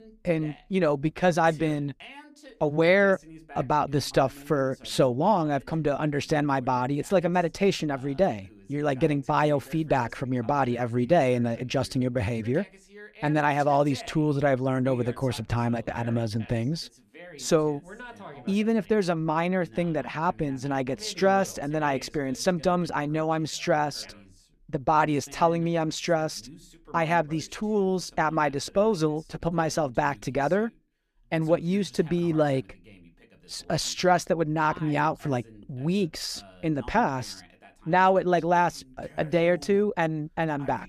and you know because I've been aware. About this stuff for so long, I've come to understand my body. It's like a meditation every day. You're like getting biofeedback from your body every day, and adjusting your behavior. And then I have all these tools that I've learned over the course of time, like the animas and things. So, even if there's a minor thing that happens and I get stressed, and then I experience symptoms, I know I'm stressed. The body is telling me I'm stressed. I have these tools at my disposal to put myself back together. And what used to be like a stress that would knock me out for like weeks in the past now it like lasts a day or two and and i'm